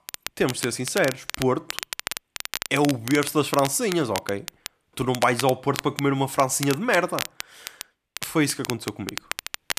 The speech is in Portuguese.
Temos de ser sinceros. Porto é o berço das francinhas, ok? Tu não vais ao Porto para comer uma francinha de merda. Foi isso que aconteceu comigo.